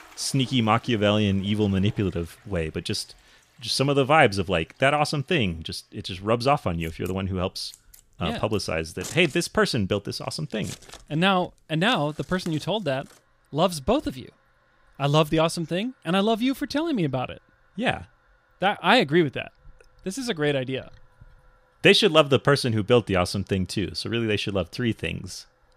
sneaky Machiavellian, evil, manipulative way, but just just some of the vibes of like that awesome thing. Just it just rubs off on you if you're the one who helps uh, yeah. publicize that. Hey, this person built this awesome thing. And now, and now the person you told that loves both of you. I love the awesome thing, and I love you for telling me about it. Yeah, that I agree with that. This is a great idea they should love the person who built the awesome thing too so really they should love three things